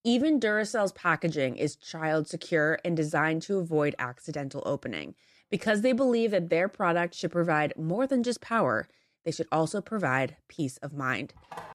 Even Duracell's packaging is child secure and designed to avoid accidental opening. Because they believe that their product should provide more than just power, they should also provide peace of mind.